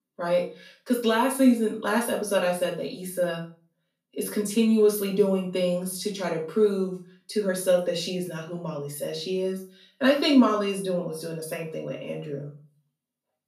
right because last season last episode i said that Issa is continuously doing things to try to prove to herself that she is not who Molly says she is, and I think Molly is doing was doing the same thing with Andrew.